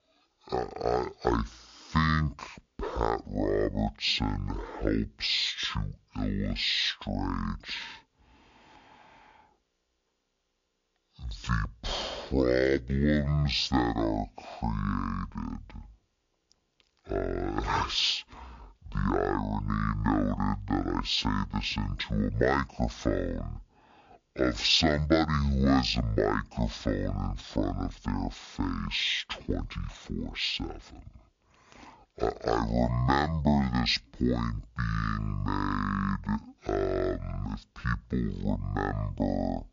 I, I think Pat Robertson helps to illustrate the problems that are created. Uh, and I, the irony noted that I say this into a microphone of somebody who has a microphone in front of their face 24 7. I, I remember this point being made. Um, if people remember